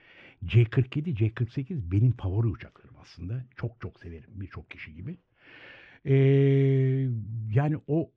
C-47, C-48 benim favori uçaklarım aslında. Çok çok severim birçok kişi gibi. Ee, yani o